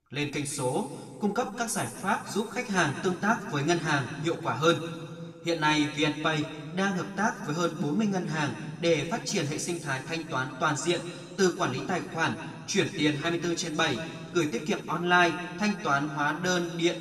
lên kênh số, cung cấp các giải pháp giúp khách hàng tương tác với ngân hàng hiệu quả hơn. Hiện nay, VNPay đang hợp tác với hơn 40 ngân hàng để phát triển hệ sinh thái thanh toán toàn diện từ quản lý tài khoản, chuyển tiền 24 trên 7, gửi tiết kiệm online, thanh toán hóa đơn, điện,